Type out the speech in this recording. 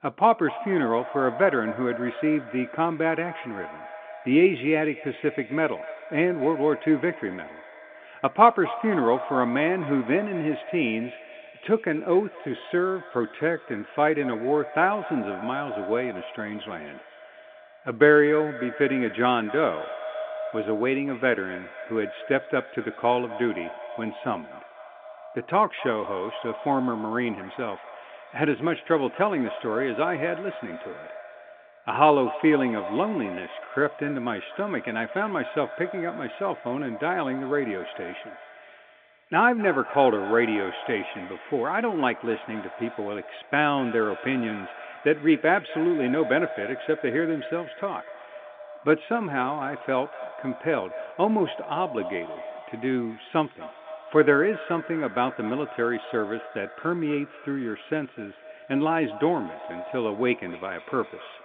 A pauper's funeral for a veteran who had received the Combat Action Ribbon, the Asiatic Pacific Medal, and World War II Victory Medal. A pauper's funeral for a man who then in his teens. Took an oath to serve, protect, and fight in a war thousands of miles away in a strange land. A burial befitting a John Doe was awaiting a veteran who had stepped up to the call of duty when summoned. The talk show host, a former Marine himself, had as much trouble telling the story as I had listening to it. A hollow feeling of loneliness crept into my stomach, and I found myself picking up my cell phone and dialing the radio station. Now, I've never called a radio station before. I don't like listening to people expound their opinions that reap absolutely no benefit except to hear themselves talk. But somehow I felt compelled, almost obligated, to do something, for there is something about the military service that permeates through your senses and lies dormant until awakened by a purpose.